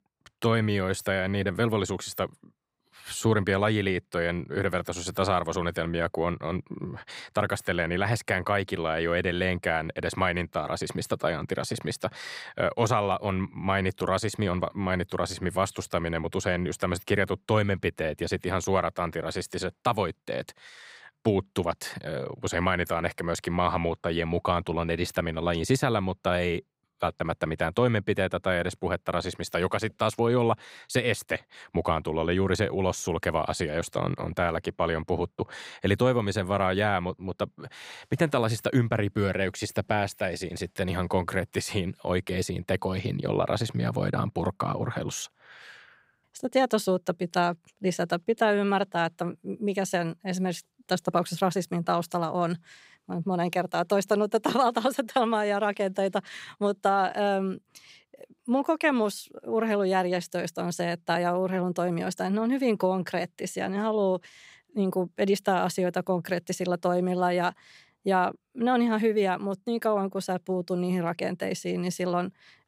toimijoista ja niiden velvollisuuksista... Suurimpia lajiliittojen yhdenvertaisuus- ja tasa-arvosuunnitelmia, kun on, on, tarkastelee, niin läheskään kaikilla ei ole edelleenkään edes mainintaa rasismista tai antirasismista. Osalla on mainittu rasismi, on mainittu rasismin vastustaminen, mutta usein just tämmöiset kirjatut toimenpiteet ja sitten ihan suorat antirasistiset tavoitteet puuttuvat. Usein mainitaan ehkä myöskin maahanmuuttajien mukaan tulon edistäminen lajin sisällä, mutta ei välttämättä mitään toimenpiteitä tai edes puhetta rasismista, joka sitten taas voi olla se este mukaan tullalle. Juuri se ulos sulkeva asia, josta on, on täälläkin paljon puhuttu. Eli toivomisen varaa jää, mutta miten tällaisista ympäripyörreyksistä päästäisiin sitten ihan konkreettisiin oikeisiin tekoihin, jolla rasismia voidaan purkaa urheilussa? Sitä tietoisuutta pitää lisätä. Pitää ymmärtää, että mikä sen esimerkiksi tässä tapauksessa rasismin taustalla on. Mä olen monen kertaa toistanut tätä valtaosatelmaa ja rakenteita, mutta ähm, mun kokemus urheilujärjestöistä on se, että ja urheilun toimijoista, että ne on hyvin konkreettisia. Ne haluaa niin kuin edistää asioita konkreettisilla toimilla ja, ja ne on ihan hyviä, mutta niin kauan kun sä puutut niihin rakenteisiin, niin silloin